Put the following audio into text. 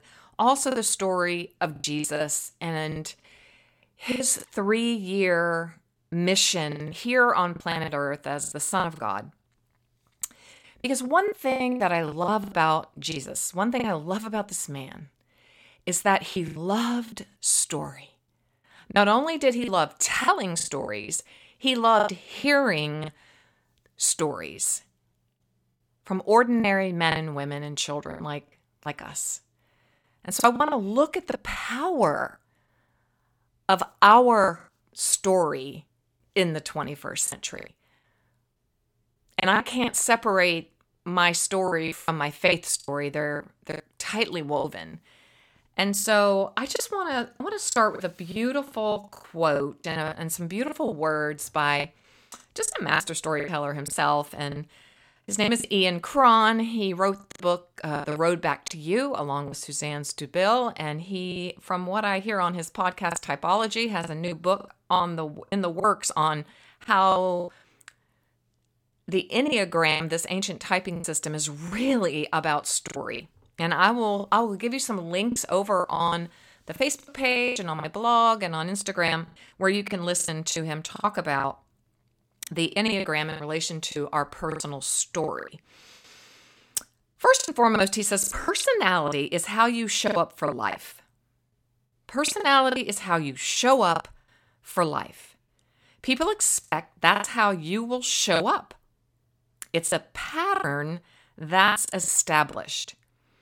also the story of Jesus and his three-year mission here on planet earth as the son of god because one thing that i love about jesus one thing i love about this man is that he loved story not only did he love telling stories he loved hearing stories from ordinary men and women and children like like us and so i want to look at the power of our story in the 21st century. And I can't separate my story from my faith story. They're they're tightly woven. And so, I just want to I want to start with a beautiful quote and a, and some beautiful words by just a master storyteller himself and his name is Ian Cron. He wrote the book uh, The Road Back to You along with Suzanne Stubill. and he from what I hear on his podcast Typology has a new book on the in the works on how the Enneagram, this ancient typing system is really about story. And I will I will give you some links over on the Facebook page and on my blog and on Instagram where you can listen to him talk about the Enneagram in relation to our personal story. First and foremost, he says personality is how you show up for life. Personality is how you show up for life. People expect that's how you will show up. It's a pattern that's established.